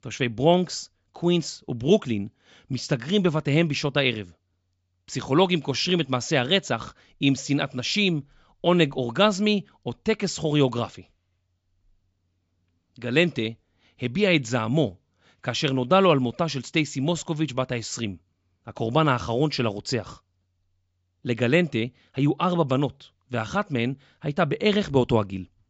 תושבי ברונקס, קווינס וברוקלין מסתגרים בבתיהם בשעות הערב. פסיכולוגים קושרים את מעשי הרצח עם שנאת נשים, עונג אורגזמי או טקס כוריאוגרפי. גלנטה הביע את זעמו כאשר נודע לו על מותה של סטייסי מוסקוביץ' בת ה-20, הקורבן האחרון של הרוצח. לגלנטה היו ארבע בנות ואחת מהן הייתה בערך באותו הגיל.